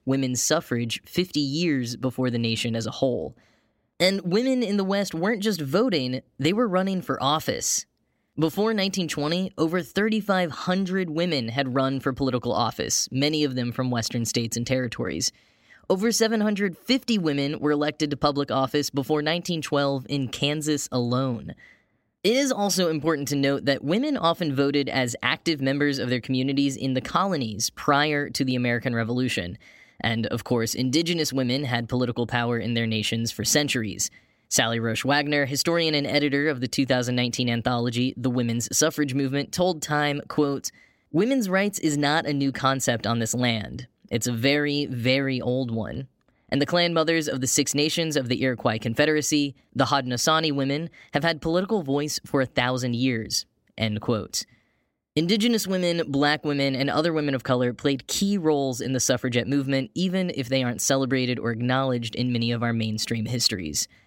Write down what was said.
women's suffrage 50 years before the nation as a whole. And women in the West weren't just voting, they were running for office. Before 1920, over 3,500 women had run for political office, many of them from Western states and territories. Over 750 women were elected to public office before 1912 in Kansas alone it is also important to note that women often voted as active members of their communities in the colonies prior to the american revolution and of course indigenous women had political power in their nations for centuries sally roche-wagner historian and editor of the 2019 anthology the women's suffrage movement told time quote women's rights is not a new concept on this land it's a very very old one and the clan mothers of the Six Nations of the Iroquois Confederacy, the Haudenosaunee women, have had political voice for a thousand years. End quote. Indigenous women, black women, and other women of color played key roles in the suffragette movement, even if they aren't celebrated or acknowledged in many of our mainstream histories.